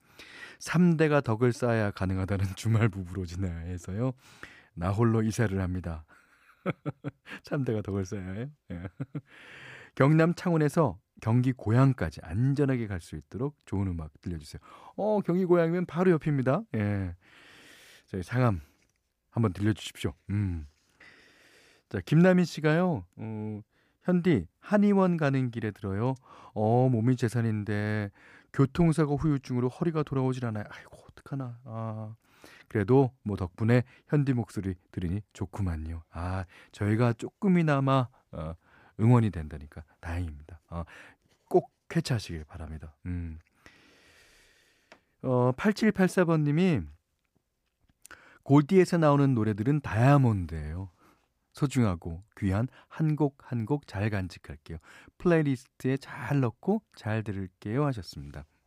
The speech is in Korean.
3대가 덕을 쌓아야 가능하다는 주말부부로 지내야 해서요 나 홀로 이사를 합니다 3대가 덕을 쌓아야 요 경남 창원에서 경기 고향까지 안전하게 갈수 있도록 좋은 음악 들려 주세요. 어, 경기 고향이면 바로 옆입니다. 예. 자, 상암 한번 들려 주십시오. 음. 자, 김남희 씨가요. 음. 현디 한의원 가는 길에 들어요. 어, 몸이 재산인데 교통사고 후유증으로 허리가 돌아오질 않아요. 아이고, 어떡하나. 아. 그래도 뭐 덕분에 현디 목소리 들으니 음. 좋구만요. 아, 저희가 조금이나마 어. 응원이 된다니까 다행입니다 어, 꼭 쾌차하시길 바랍니다 음. 어, 8784번 님이 골디에서 나오는 노래들은 다이아몬드예요 소중하고 귀한 한곡한곡잘 간직할게요 플레이리스트에 잘 넣고 잘 들을게요 하셨습니다